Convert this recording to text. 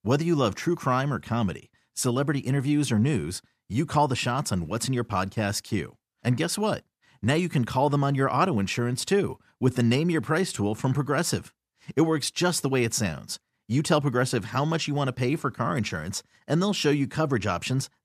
Whether you love true crime or comedy, celebrity interviews or news, you call the shots on what's in your podcast queue. And guess what? Now you can call them on your auto insurance too with the Name Your Price tool from Progressive. It works just the way it sounds. You tell Progressive how much you want to pay for car insurance, and they'll show you coverage options